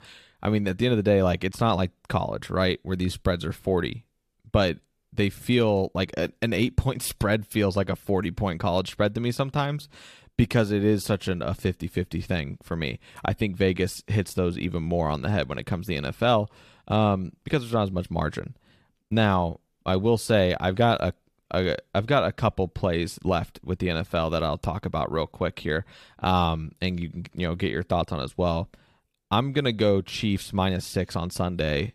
i mean at the end of the day like it's not like college right where these spreads are 40 but they feel like a, an eight point spread feels like a 40 point college spread to me sometimes because it is such an, a 50-50 thing for me. I think Vegas hits those even more on the head when it comes to the NFL um, because there's not as much margin now I will say i've got a, a I've got a couple plays left with the NFL that I'll talk about real quick here um, and you you know get your thoughts on as well. I'm going to go chiefs minus six on Sunday